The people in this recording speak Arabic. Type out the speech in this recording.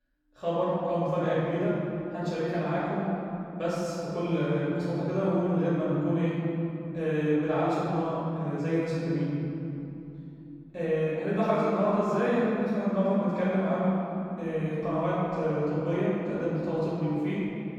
خبر أو مفاجأة جديدة هنشاركها معاكم بس بكل بساطة كده ومن غير ما نكون إيه اه بنعلي صوتنا اه زي الناس التانيين اه هنبدأ حلقة النهاردة إزاي؟ إن احنا النهاردة بنتكلم عن اه قنوات اه طبية بتقدم محتوى طبي مفيد